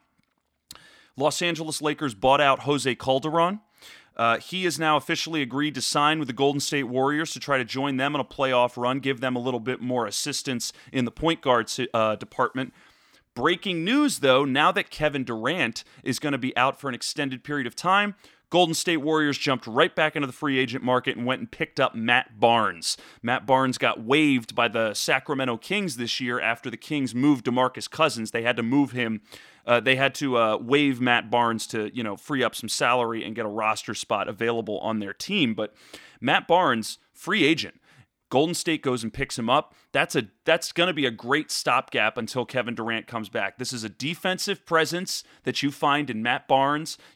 los angeles lakers bought out jose calderon uh, he has now officially agreed to sign with the Golden State Warriors to try to join them in a playoff run, give them a little bit more assistance in the point guard uh, department. Breaking news, though, now that Kevin Durant is going to be out for an extended period of time, Golden State Warriors jumped right back into the free agent market and went and picked up Matt Barnes. Matt Barnes got waived by the Sacramento Kings this year after the Kings moved Demarcus Cousins. They had to move him. Uh, they had to uh, waive Matt Barnes to you know free up some salary and get a roster spot available on their team. But Matt Barnes, free agent. Golden State goes and picks him up. That's a that's going to be a great stopgap until Kevin Durant comes back. This is a defensive presence that you find in Matt Barnes.